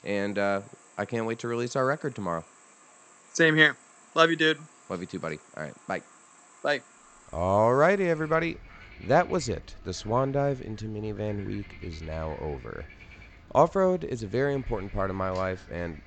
And uh, I can't wait to release our record tomorrow. Same here. Love you, dude. Love you, too, buddy. All right. Bye. Bye. All righty, everybody. That was it. The Swan Dive into Minivan Week is now over. Off-road is a very important part of my life, and